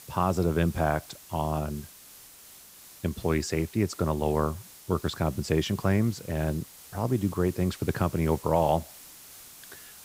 positive impact on employee safety, it's going to lower workers' compensation claims and probably do great things for the company overall.